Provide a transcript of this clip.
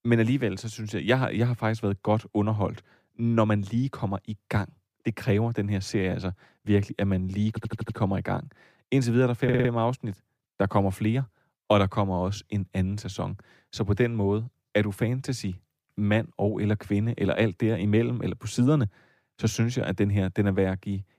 Men alligevel, så synes jeg, jeg at har, jeg har faktisk været godt underholdt, når man lige kommer i gang. Det kræver den her serie altså virkelig, at man lige kommer i gang. Indtil videre er der fem afsnit, der kommer flere, og der kommer også en anden sæson. Så på den måde er du fantasy mand og eller kvinde, eller alt der imellem eller på siderne, så synes jeg, at den her, den er værd at give